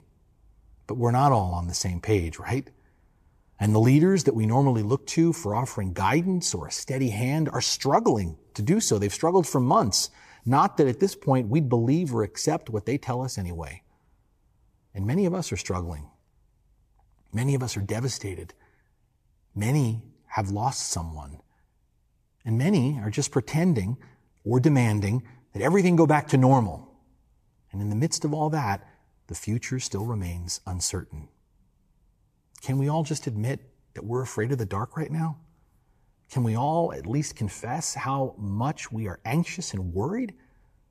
But we're not all on the same page, right? And the leaders that we normally look to for offering guidance or a steady hand are struggling to do so. They've struggled for months. Not that at this point we'd believe or accept what they tell us anyway. And many of us are struggling. Many of us are devastated. Many have lost someone. And many are just pretending or demanding that everything go back to normal. And in the midst of all that, the future still remains uncertain. Can we all just admit that we're afraid of the dark right now? Can we all at least confess how much we are anxious and worried